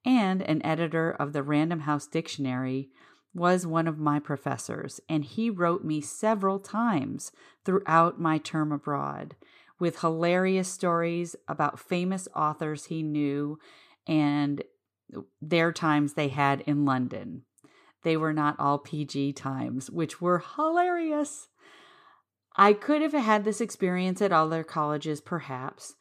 and an editor of the Random House Dictionary, was one of my professors, and he wrote me several times throughout my term abroad with hilarious stories about famous authors he knew and their times they had in London. They were not all PG times, which were hilarious. I could have had this experience at other colleges, perhaps,